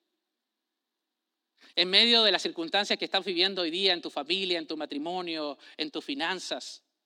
En medio de las circunstancias que estás viviendo hoy día en tu familia, en tu matrimonio, en tus finanzas